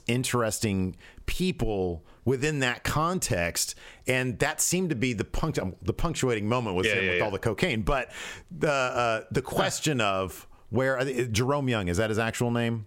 interesting people within that context. And that seemed to be the punctu the punctuating moment was yeah, him yeah, with yeah. all the cocaine, but the uh, the question of where are they, Jerome young is that his actual name